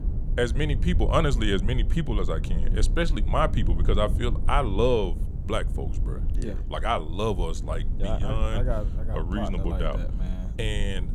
as many people, honestly, as many people as I can, especially my people, because I feel I love. Black folks, bro. Yeah, like I love us like yeah, beyond I, I got, I got a reasonable I like doubt, that, man. And